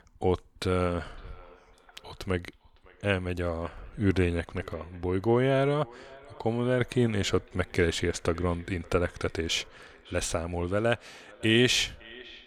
ott, ö, ott meg elmegy a űrlényeknek a bolygójára, és ott megkeresi ezt a Grand Intellect-et, és leszámol vele, és